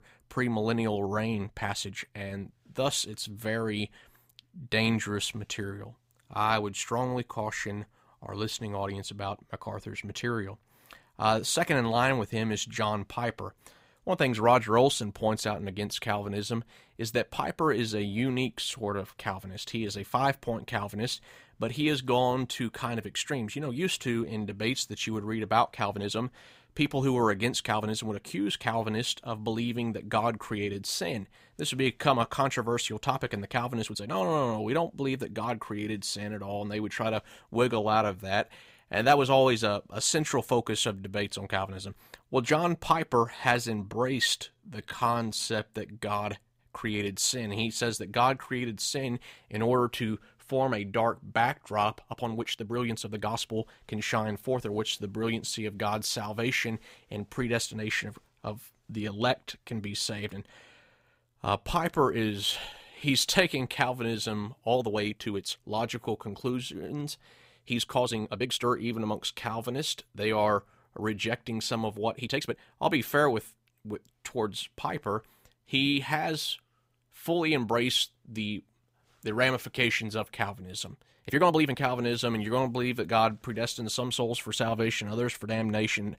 premillennial reign passage, and thus it's very dangerous material. I would strongly caution our listening audience about MacArthur's material. Uh, second in line with him is John Piper. One of the things Roger Olson points out in Against Calvinism is that Piper is a unique sort of Calvinist. He is a five point Calvinist, but he has gone to kind of extremes. You know, used to in debates that you would read about Calvinism. People who were against Calvinism would accuse Calvinists of believing that God created sin. This would become a controversial topic, and the Calvinists would say, No, no, no, no, we don't believe that God created sin at all, and they would try to wiggle out of that. And that was always a, a central focus of debates on Calvinism. Well, John Piper has embraced the concept that God created sin. He says that God created sin in order to form a dark backdrop upon which the brilliance of the gospel can shine forth or which the brilliancy of god's salvation and predestination of the elect can be saved. And uh, piper is, he's taking calvinism all the way to its logical conclusions. he's causing a big stir even amongst calvinists. they are rejecting some of what he takes, but i'll be fair with, with towards piper. he has fully embraced the the ramifications of Calvinism. If you're going to believe in Calvinism and you're going to believe that God predestined some souls for salvation, others for damnation